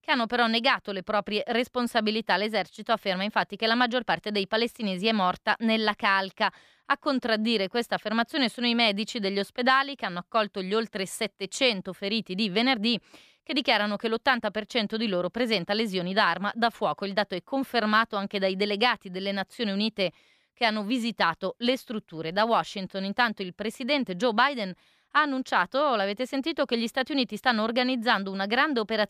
che hanno però negato le proprie responsabilità. L'esercito afferma infatti che la maggior parte dei palestinesi è morta nella calca. A contraddire questa affermazione sono i medici degli ospedali che hanno accolto gli oltre 700 feriti di venerdì, che dichiarano che l'80% di loro presenta lesioni d'arma da fuoco. Il dato è confermato anche dai delegati delle Nazioni Unite. Che hanno visitato le strutture da Washington. Intanto, il presidente Joe Biden ha annunciato: L'avete sentito, che gli Stati Uniti stanno organizzando una grande